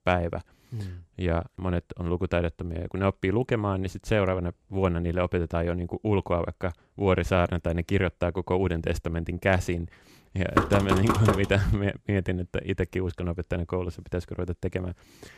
päivä, mm. ja monet on lukutaidottomia. Ja kun ne oppii lukemaan, niin sitten seuraavana vuonna niille opetetaan jo niinku ulkoa vaikka Vuorisaarna, tai ne kirjoittaa koko Uuden testamentin käsin, Tämä mitä niin mietin, että itsekin uskonopettajana koulussa pitäisikö ruveta tekemään.